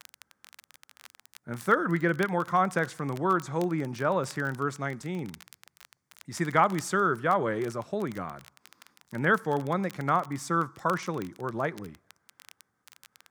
And third, we get a bit more context from the words holy and jealous here in verse 19. You see, the God we serve, Yahweh, is a holy God, and therefore one that cannot be served partially or lightly.